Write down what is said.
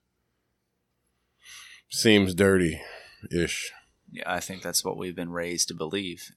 Seems dirty ish. Yeah, I think that's what we've been raised to believe.